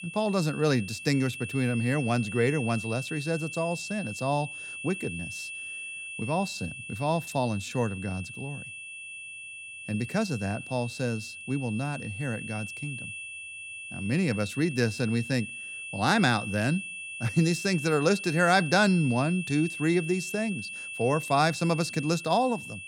And Paul doesn't really distinguish between them here one's greater, one's lesser. He says it's all sin, it's all wickedness. We've all sinned, we've all fallen short of God's glory. And because of that, Paul says, we will not inherit God's kingdom. Now, many of us read this and we think, well, I'm out then. I mean, these things that are listed here, I've done one, two, three of these things, four, five. Some of us could list all of them.